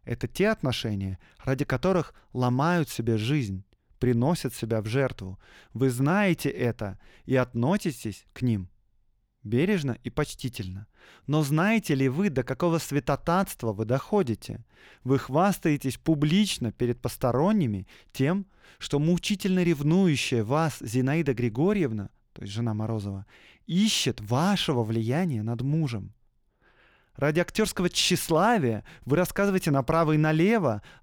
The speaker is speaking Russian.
Это те отношения, ради которых ломают себе жизнь, приносят себя в жертву. Вы знаете это и относитесь к ним». Бережно и почтительно. Но знаете ли вы, до какого святотатства вы доходите? Вы хвастаетесь публично перед посторонними тем, что мучительно ревнующая вас Зинаида Григорьевна то есть жена Морозова, ищет вашего влияния над мужем. Ради актерского тщеславия вы рассказываете направо и налево